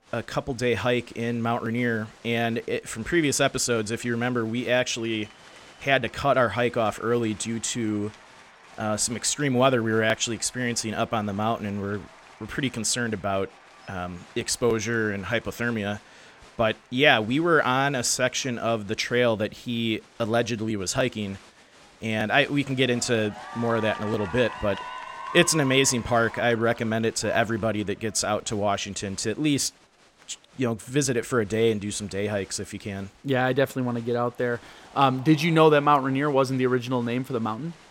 a couple day hike in Mount Rainier, and it, from previous episodes, if you remember, we actually had to cut our hike off early due to uh, some extreme weather we were actually experiencing up on the mountain, and we're we're pretty concerned about um, exposure and hypothermia. But yeah, we were on a section of the trail that he allegedly was hiking. and I, we can get into more of that in a little bit, but it's an amazing park. I recommend it to everybody that gets out to Washington to at least you know visit it for a day and do some day hikes if you can. Yeah, I definitely want to get out there. Um, did you know that Mount Rainier wasn't the original name for the mountain?